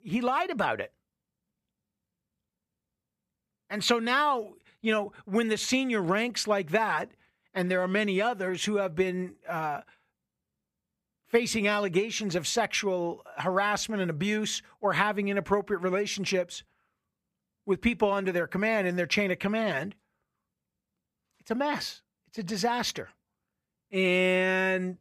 he lied about it. And so now, you know, when the senior ranks like that, and there are many others who have been uh, facing allegations of sexual harassment and abuse, or having inappropriate relationships with people under their command in their chain of command, it's a mess. It's a disaster. And